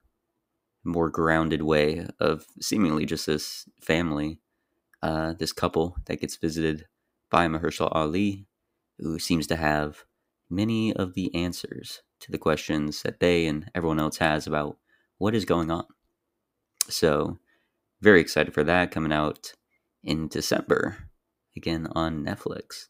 more grounded way of seemingly just this family, uh, this couple that gets visited by Mahershala Ali, who seems to have many of the answers to the questions that they and everyone else has about what is going on. So, very excited for that coming out in December, again on Netflix.